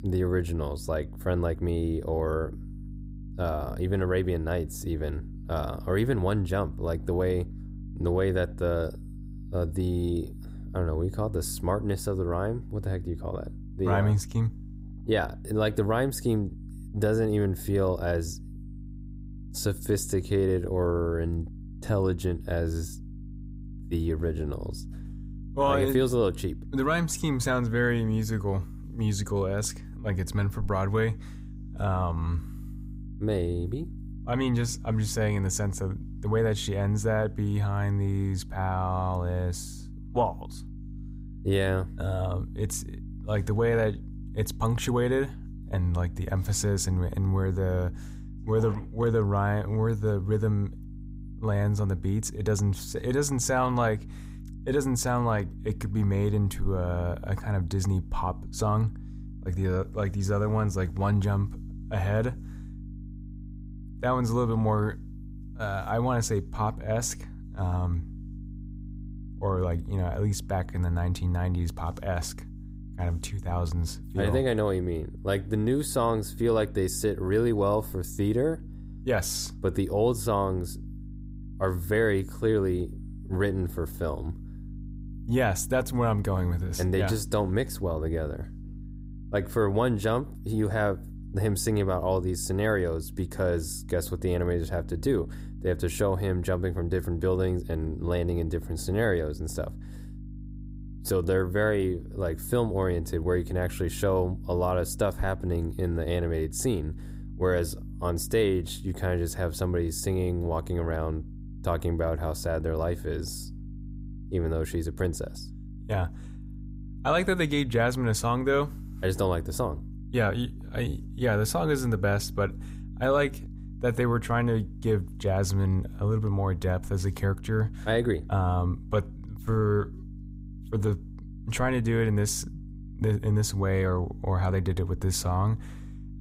the originals, like "Friend Like Me" or uh, even "Arabian Nights," even uh, or even "One Jump." Like the way, the way that the uh, the I don't know what you call it. The smartness of the rhyme. What the heck do you call that? The rhyming uh, scheme? Yeah. Like the rhyme scheme doesn't even feel as sophisticated or intelligent as the originals. Well, like it, it feels a little cheap. The rhyme scheme sounds very musical, musical esque, like it's meant for Broadway. Um Maybe. I mean, just, I'm just saying, in the sense of the way that she ends that behind these palace walls. Yeah. Um it's like the way that it's punctuated and like the emphasis and and where the where the where the where the, ry- where the rhythm lands on the beats. It doesn't it doesn't sound like it doesn't sound like it could be made into a, a kind of Disney pop song like the like these other ones like one jump ahead. That one's a little bit more uh I want to say pop Um or, like, you know, at least back in the 1990s, pop esque, kind of 2000s. Feel. I think I know what you mean. Like, the new songs feel like they sit really well for theater. Yes. But the old songs are very clearly written for film. Yes, that's where I'm going with this. And they yeah. just don't mix well together. Like, for one jump, you have. Him singing about all these scenarios because guess what? The animators have to do they have to show him jumping from different buildings and landing in different scenarios and stuff. So they're very like film oriented, where you can actually show a lot of stuff happening in the animated scene. Whereas on stage, you kind of just have somebody singing, walking around, talking about how sad their life is, even though she's a princess. Yeah, I like that they gave Jasmine a song, though. I just don't like the song. Yeah, I, yeah, the song isn't the best, but I like that they were trying to give Jasmine a little bit more depth as a character. I agree. Um, but for for the trying to do it in this in this way or or how they did it with this song,